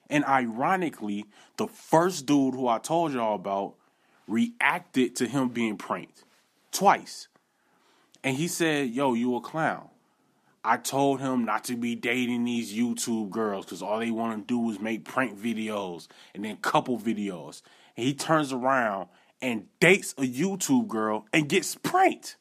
And ironically, the first dude who I told y'all about reacted to him being pranked twice. And he said, Yo, you a clown. I told him not to be dating these YouTube girls because all they want to do is make prank videos and then couple videos. And he turns around and dates a YouTube girl and gets pranked.